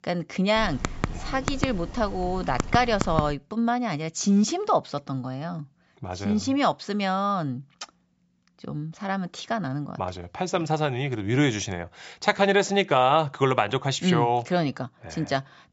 그냥 사귀질 네. 못하고 낯가려서 뿐만이 아니라 진심도 없었던 거예요. 맞아요. 진심이 없으면 좀 사람은 티가 나는 거 같아요. 맞아요. 8344님이 그래도 위로해 주시네요. 착한 일을 했으니까 그걸로 만족하십시오. 음, 그러니까, 네. 진짜.